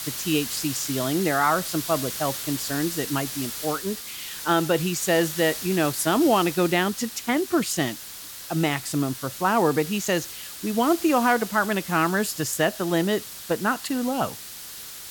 the THC ceiling. There are some public health concerns that might be important. Um, but he says that, you know, some want to go down to 10% a maximum for flour but he says we want the Ohio Department of Commerce to set the limit but not too low